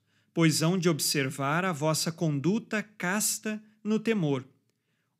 pois hão de observar a vossa conduta casta no temor.